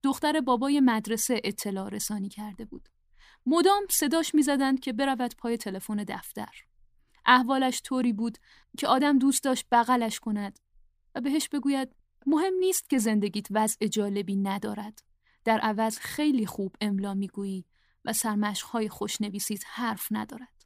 دختر بابای مدرسه اطلاع رسانی کرده بود مدام صداش میزدند که برود پای تلفن دفتر. احوالش طوری بود که آدم دوست داشت بغلش کند و بهش بگوید مهم نیست که زندگیت وضع جالبی ندارد. در عوض خیلی خوب املا میگویی و سرمشخهای خوشنویسیت حرف ندارد.